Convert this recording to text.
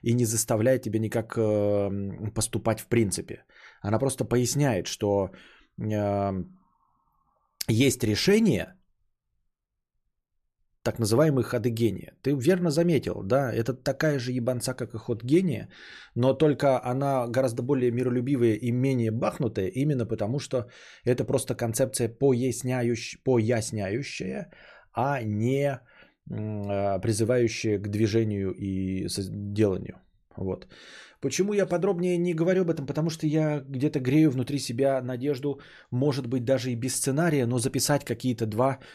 и не заставляет тебя никак поступать в принципе. Она просто поясняет, что есть решение, так называемый ходы гения. Ты верно заметил, да, это такая же ебанца, как и ход гения, но только она гораздо более миролюбивая и менее бахнутая, именно потому что это просто концепция поясняющ... поясняющая, а не призывающая к движению и деланию. Вот. Почему я подробнее не говорю об этом? Потому что я где-то грею внутри себя надежду, может быть, даже и без сценария, но записать какие-то два